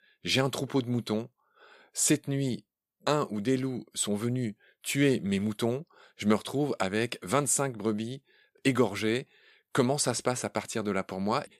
j'ai un troupeau de moutons. Cette nuit, un ou des loups sont venus tuer mes moutons. Je me retrouve avec 25 brebis égorgées. Comment ça se passe à partir de là pour moi